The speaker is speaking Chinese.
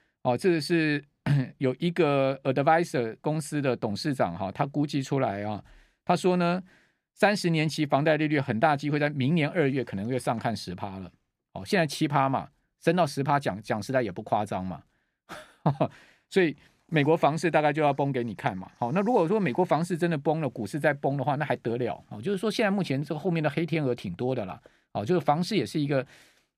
、哦，哦，这个是有一个 advisor 公司的董事长哈、哦，他估计出来啊、哦，他说呢，三十年期房贷利率很大机会在明年二月可能会上看十趴了。哦，现在七趴嘛，升到十趴，涨涨实在也不夸张嘛，呵呵所以。美国房市大概就要崩给你看嘛，好、哦，那如果说美国房市真的崩了，股市再崩的话，那还得了啊、哦？就是说，现在目前这个后面的黑天鹅挺多的啦，好、哦，就是房市也是一个